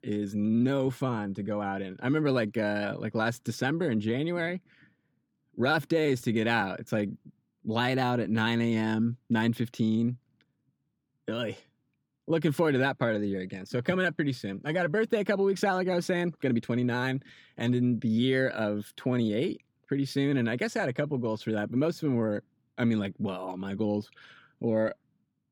is no fun to go out in. I remember like uh like last December and January. Rough days to get out. It's like light out at nine AM, nine fifteen. Really. Looking forward to that part of the year again. So coming up pretty soon. I got a birthday a couple weeks out, like I was saying, it's gonna be twenty nine, and in the year of twenty eight pretty soon. And I guess I had a couple goals for that, but most of them were I mean like, well, my goals were